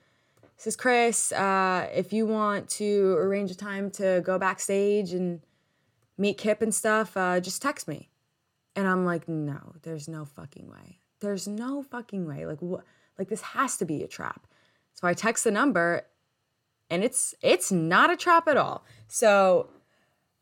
this is Chris. Uh, if you want to arrange a time to go backstage and meet Kip and stuff, uh, just text me. And I'm like, no, there's no fucking way. There's no fucking way. Like, wh- Like, this has to be a trap. So I text the number, and it's it's not a trap at all. So